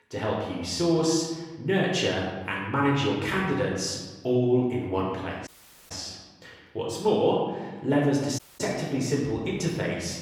to help you source, nurture, and manage your candidates all in one place. What's more, Lever's deceptively simple interface